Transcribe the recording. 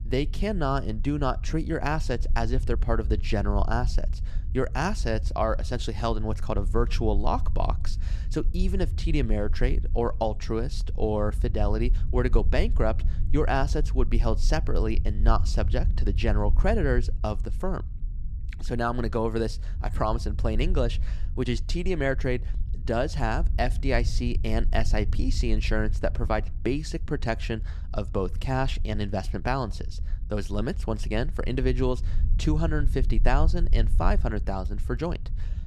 They cannot and do not treat your assets as if they're part of the general assets. Your assets are essentially held in what's called a virtual lockbox. So even if TD Ameritrade or Altruist or Fidelity were to go bankrupt, your assets would be held separately and not subject to the general creditors of the firm. So now I'm going to go over this, I promise, in plain English, which is TD Ameritrade does have FDIC and SIPC insurance that provides basic protection of both cash and investment balances. Those limits, once again, for individuals, 250000 and 500000 for joint.